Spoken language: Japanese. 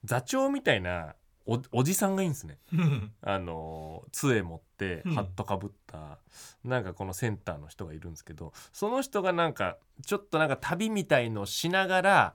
座長みたいなお,おじさんがいいんですね あの杖持ってハットかぶった、うん、なんかこのセンターの人がいるんですけどその人がなんかちょっとなんか旅みたいのをしながら